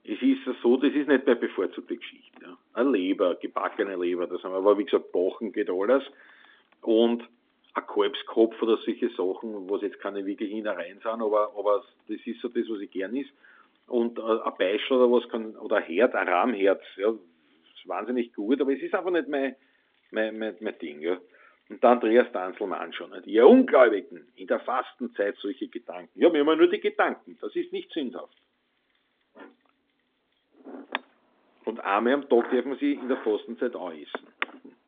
es ist so, das ist nicht mehr bevorzugte Geschichte. Ja. Eine Leber, gebackene Leber, das sind aber, wie gesagt, bochen geht alles und, ein Kolbskopf oder solche Sachen, was jetzt kann nicht wirklich hinein sein, aber, aber das ist so das, was ich gern ist. Und ein Beisch oder was kann, oder ein Herd, ein Ramherz, ja, ist wahnsinnig gut, aber es ist einfach nicht mein, mein, mein, mein Ding. Ja. Und der Andreas man schon, ihr ja, Ungläubigen, in der Fastenzeit solche Gedanken. Ja, wir haben ja nur die Gedanken, das ist nicht sündhaft. Und einmal am Tag dürfen sie in der Fastenzeit auch essen.